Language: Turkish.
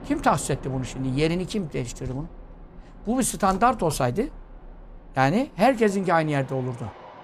Kim tahsis etti bunu şimdi? Yerini kim değiştirdi bunu? Bu bir standart olsaydı yani herkesinki aynı yerde olurdu.